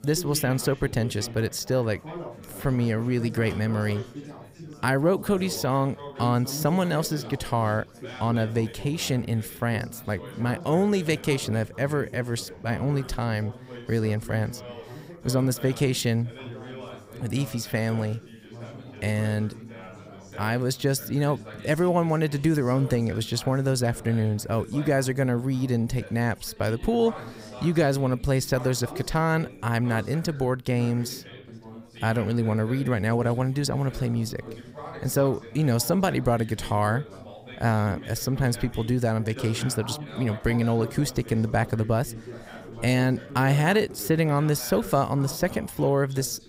this will sound so pretentious but it's still like for me a really great memory I wrote Cody's song on someone else's guitar on a vacation in France. Like my only vacation that I've ever ever my only time really in France was on this vacation with Ify's family, and I was just you know everyone wanted to do their own thing. It was just one of those afternoons. Oh, you guys are gonna read and take naps by the pool. You guys want to play Settlers of Catan? I'm not into board games. I don't really want to read right now. What I want to do is I want to play music. And so, you know, somebody brought a guitar. Uh, as sometimes people do that on vacations, they'll just, you know, bring an old acoustic in the back of the bus. And I had it sitting on this sofa on the second floor of this